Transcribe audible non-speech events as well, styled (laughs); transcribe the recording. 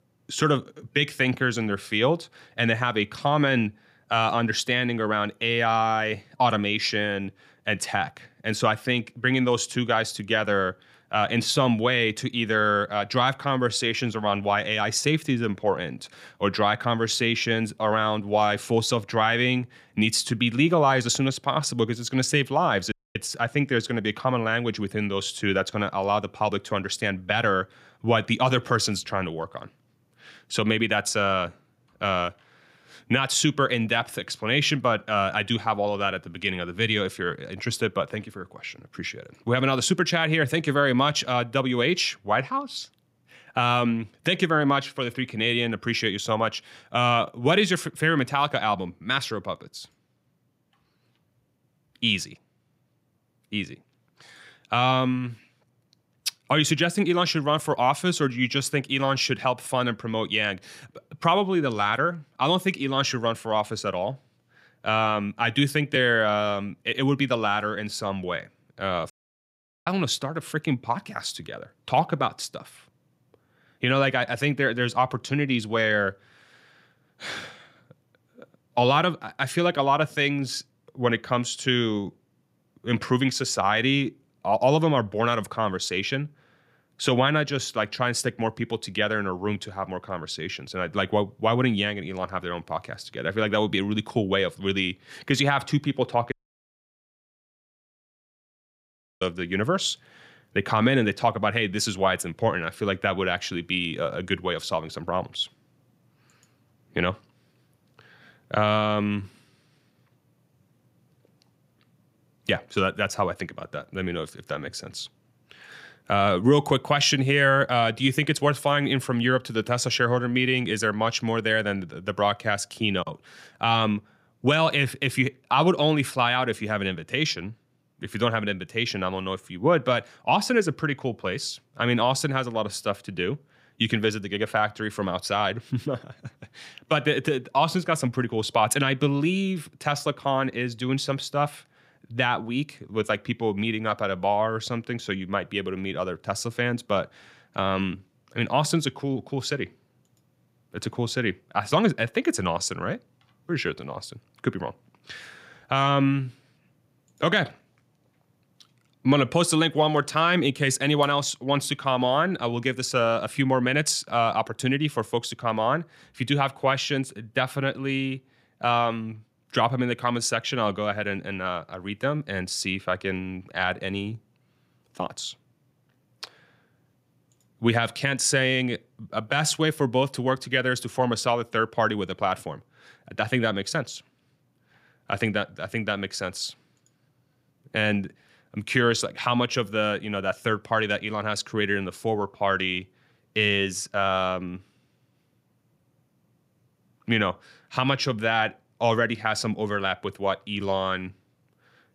sort of big thinkers in their field and they have a common uh, understanding around ai automation and tech and so i think bringing those two guys together uh, in some way, to either uh, drive conversations around why AI safety is important or drive conversations around why full self driving needs to be legalized as soon as possible because it's gonna save lives it's I think there's gonna be a common language within those two that's gonna allow the public to understand better what the other person's trying to work on so maybe that's a uh, uh, not super in depth explanation, but uh, I do have all of that at the beginning of the video if you're interested. But thank you for your question. Appreciate it. We have another super chat here. Thank you very much, uh, WH White House. Um, thank you very much for the three Canadian. Appreciate you so much. Uh, what is your f- favorite Metallica album, Master of Puppets? Easy. Easy. Um, are you suggesting Elon should run for office, or do you just think Elon should help fund and promote Yang? Probably the latter. I don't think Elon should run for office at all. Um, I do think there um, it, it would be the latter in some way uh, I want to start a freaking podcast together, talk about stuff. You know, like I, I think there there's opportunities where a lot of I feel like a lot of things when it comes to improving society. All of them are born out of conversation, so why not just like try and stick more people together in a room to have more conversations? And I'd like, why, why wouldn't Yang and Elon have their own podcast together? I feel like that would be a really cool way of really because you have two people talking of the universe. They come in and they talk about, hey, this is why it's important. I feel like that would actually be a, a good way of solving some problems. You know. Um Yeah, so that, that's how I think about that. Let me know if, if that makes sense. Uh, real quick question here: uh, Do you think it's worth flying in from Europe to the Tesla shareholder meeting? Is there much more there than the, the broadcast keynote? Um, well, if, if you, I would only fly out if you have an invitation. If you don't have an invitation, I don't know if you would. But Austin is a pretty cool place. I mean, Austin has a lot of stuff to do. You can visit the Gigafactory from outside, (laughs) but the, the Austin's got some pretty cool spots. And I believe TeslaCon is doing some stuff. That week with like people meeting up at a bar or something, so you might be able to meet other Tesla fans. But, um, I mean, Austin's a cool, cool city, it's a cool city as long as I think it's in Austin, right? Pretty sure it's in Austin, could be wrong. Um, okay, I'm gonna post the link one more time in case anyone else wants to come on. I will give this a, a few more minutes, uh, opportunity for folks to come on. If you do have questions, definitely, um. Drop them in the comments section. I'll go ahead and, and uh, read them and see if I can add any thoughts. We have Kent saying a best way for both to work together is to form a solid third party with a platform. I think that makes sense. I think that I think that makes sense. And I'm curious, like, how much of the you know that third party that Elon has created in the forward party is um, you know how much of that. Already has some overlap with what Elon